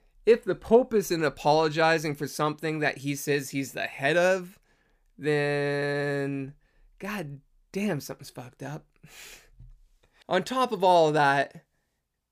if the Pope isn't apologizing for something that he says he's the head of, then god damn, something's fucked up. On top of all of that,